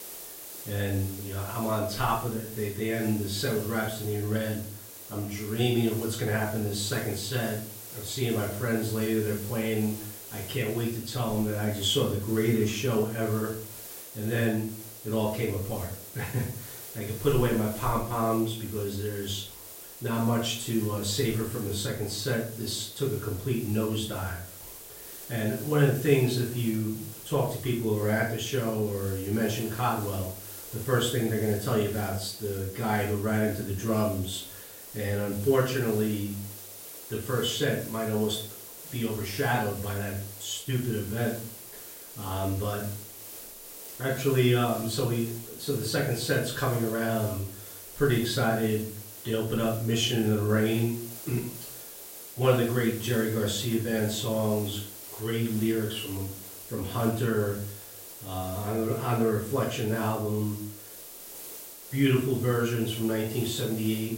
And you know, I'm on top of it. The, they, they end the set with Rhapsody in Red. I'm dreaming of what's going to happen this second set. I'm seeing my friends later. They're playing. I can't wait to tell them that I just saw the greatest show ever. And then it all came apart. I could put away my pom poms because there's not much to uh, savor from the second set. This took a complete nosedive. And one of the things, if you talk to people who are at the show or you mention Codwell, the first thing they're going to tell you about is the guy who ran into the drums, and unfortunately, the first set might almost be overshadowed by that stupid event. Um, but actually, um, so we so the second set's coming around. I'm pretty excited. They open up "Mission in the Rain," one of the great Jerry Garcia band songs. Great lyrics from from Hunter. Uh, on, the, on the Reflection album, beautiful versions from